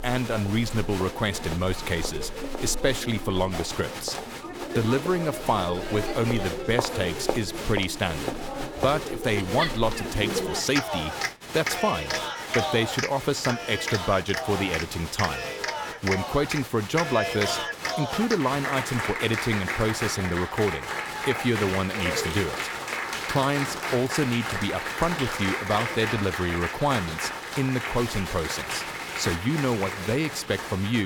and unreasonable request in most cases, especially for longer scripts. Delivering a file with only the best takes is pretty standard, but if they want lots of takes for safety, that's fine, but they should offer some extra budget for the editing time. When quoting for a job like this, Include a line item for editing and processing the recording, if you're the one that needs to do it. Clients also need to be upfront with you about their delivery requirements in the quoting process, so you know what they expect from you